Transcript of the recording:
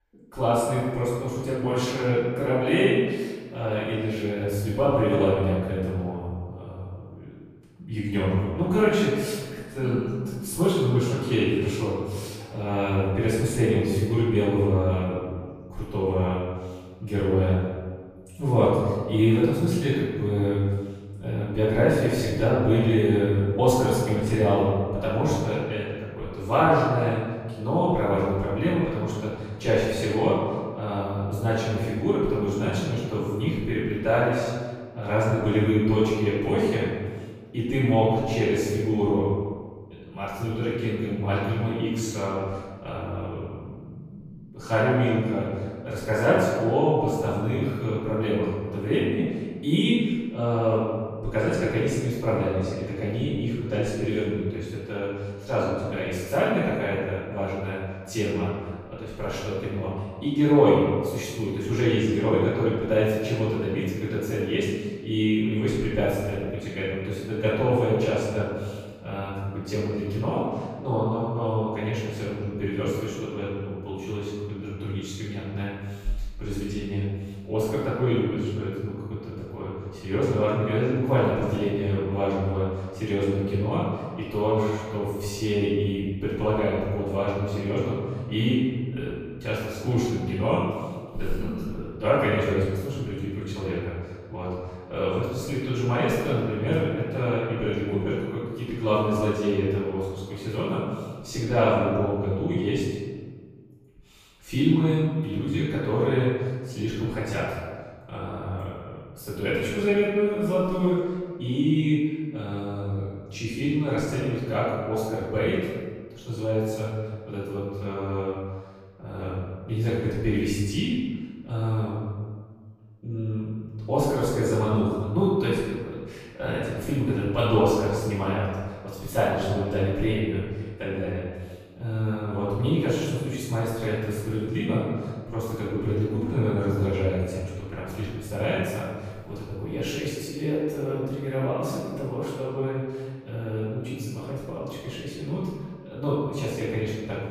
классный просто потому что у тебя больше кораблей или же судьба привела меня к этому ягненку ну короче как-то uh-huh. ты-, ты смотришь и думаешь окей хорошо переосмысление вот фигуры белого крутого героя вот и в этом смысле как бы Биографии всегда были Оскарским материалом, потому что это какое-то важное кино, про важные проблемы, потому что чаще всего э, значимые фигуры, потому что значимые, что в них переплетались разные болевые точки эпохи, и ты мог через фигуру Мартина Лютера Кинга, Малькольма Икса, э, Харви Милка рассказать об основных проблемах этого времени. И, э, показать, как они с ними справлялись или как они их пытались перевернуть. То есть это сразу у тебя и социальная какая-то важная тема то есть про что кино. И герой существует, то есть уже есть герой, который пытается чего-то добиться, какая-то цель есть, и у него есть препятствия на пути к этому. То есть это готовая часто э, как бы тема для кино, но, но, но, конечно, все равно нужно переверстывать, чтобы это, ну, получилось какое-то драматургически внятное произведение. «Оскар» такое любит, что это ну, какое-то такое серьезное, важное кино. Это буквально определение важного, серьезного кино, и то, что все и предполагают под важным, серьезным, и... Часто скучным кино, вот это вот. Да, конечно, давайте послушаем при великого человека. В этом смысле тот же Маэстро, например, это и Брэдли Купер, какие-то главные злодеи этого Оскарского сезона. Всегда в любом году есть фильмы и люди, которые слишком хотят статуэточку заветную, золотую, и чьи фильмы расценивают, как Оскар Бейт, то что называется, вот это вот я не знаю, как это перевести, «Оскаровская замануха». Ну, то есть, как бы, типа, фильмы, которые под «Оскар» снимают, вот специально, чтобы им дали премию и так далее. Вот мне не кажется, что в случае с мастером это справедливо. Просто как бы Брэдли Купер, наверное, раздражает тем, что прям слишком старается. Вот и такой я шесть лет тренировался для того, чтобы научиться махать палочкой шесть минут. Ну, сейчас я, конечно, так